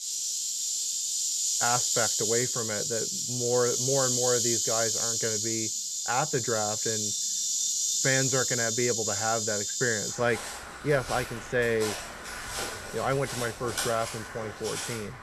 aspect away from it that more more and more of these guys aren't going to be at the draft and fans aren't going to be able to have that experience like yes i can say you know i went to my first draft in 2014